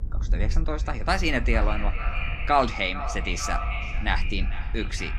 jotain siinä tieloinnolla. Kaldheim-setissä nähtiin yksi